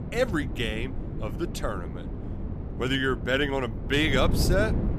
every game of the tournament whether you're betting on a big upset